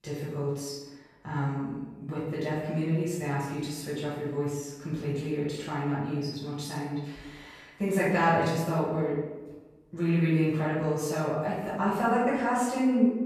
difficult um, with the deaf community. So they ask you to switch off your voice completely or to try and not use as much sound. Things like that, I just thought were. Really, really incredible. So I, th- I felt like the casting